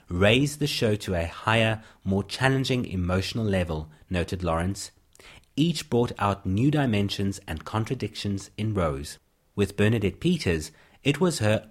raised the show to a higher, more challenging, emotional level. noted Lawrence each brought out new dimensions and contradictions in rose with bernadette peters it was her